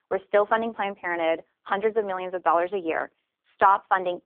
We're still funding Planned Parenthood, hundreds of millions of dollars a year. Stop funding